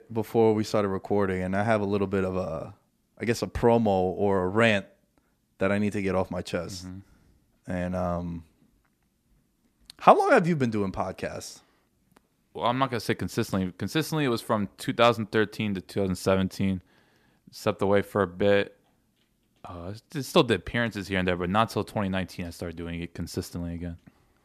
before we started recording, and I have a little bit of a, I guess, a promo or a rant that I need to get off my chest. Mm-hmm. And um how long have you been doing podcasts? Well, I'm not gonna say consistently. Consistently, it was from 2013 to 2017. stepped away for a bit. Uh, it still did appearances here and there, but not until 2019 I started doing it consistently again